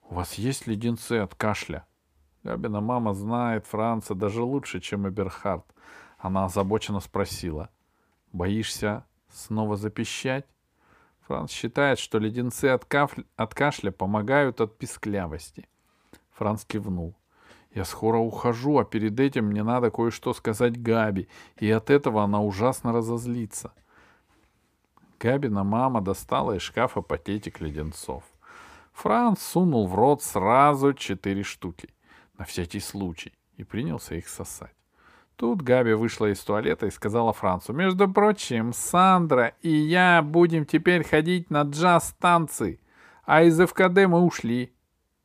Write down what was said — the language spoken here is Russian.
«У вас есть леденцы от кашля?» Габина мама знает Франца даже лучше, чем эберхард Она озабоченно спросила. «Боишься снова запищать?» Франц считает, что леденцы от кашля помогают от писклявости. Франц кивнул. Я скоро ухожу, а перед этим мне надо кое-что сказать Габи, и от этого она ужасно разозлится. Габина мама достала из шкафа пакетик леденцов. Франц сунул в рот сразу четыре штуки, на всякий случай, и принялся их сосать. Тут Габи вышла из туалета и сказала Францу, «Между прочим, Сандра и я будем теперь ходить на джаз-танцы, а из ФКД мы ушли.